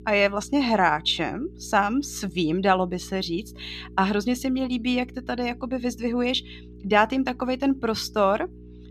a je vlastně hráčem, sám svým, dalo by se říct a hrozně se mi líbí, jak ty tady by vyzvihuješ dát jim takový ten prostor,